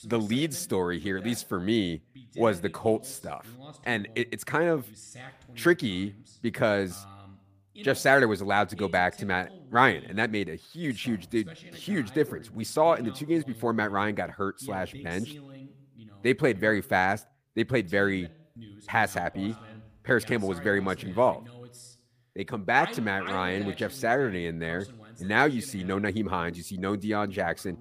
the lead story here, at least for me, was the Colts stuff, and it, it's kind of tricky because Jeff Saturday was allowed to go back to Matt Ryan, and that made a huge, huge, huge difference. We saw in the two games before Matt Ryan got hurt/slash benched, they played very fast, they played very pass happy. Paris Campbell was very much involved. They come back to Matt Ryan with Jeff Saturday in there. And now you see no Naheem Hines, you see no Dion Jackson.